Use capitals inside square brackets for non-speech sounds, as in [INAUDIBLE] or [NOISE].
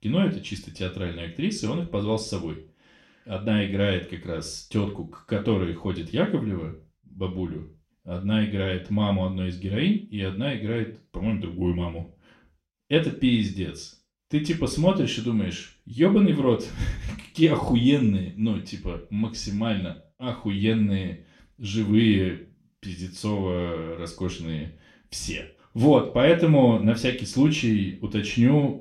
кино, это чисто театральные актрисы, и он их позвал с собой. Одна играет как раз тетку, к которой ходит Яковлева, бабулю. Одна играет маму одной из героинь, и одна играет, по-моему, другую маму. Это пиздец. Ты типа смотришь и думаешь, ёбаный в рот, [LAUGHS] какие охуенные, ну, типа максимально охуенные, живые, пиздецово роскошные все. Вот, поэтому на всякий случай уточню,